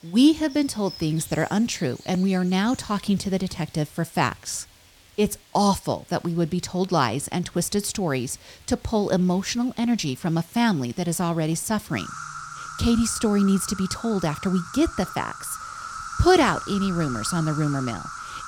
We have been told things that are untrue, and we are now talking to the detective for facts. It's awful that we would be told lies and twisted stories to pull emotional energy from a family that is already suffering. Katie's story needs to be told after we get the facts. Put out any rumors on the rumor mill.